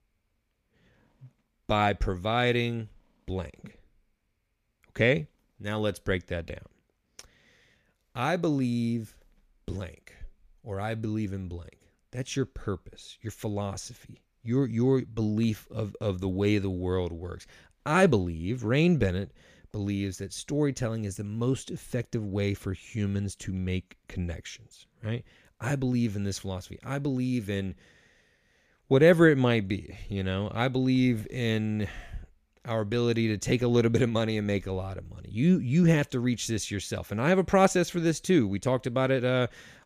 by providing blank, okay? Now let's break that down. I believe blank, or I believe in blank. That's your purpose, your philosophy, your your belief of, of the way the world works. I believe, Rain Bennett believes that storytelling is the most effective way for humans to make connections, right? I believe in this philosophy. I believe in whatever it might be, you know. I believe in our ability to take a little bit of money and make a lot of money you you have to reach this yourself and i have a process for this too we talked about it uh,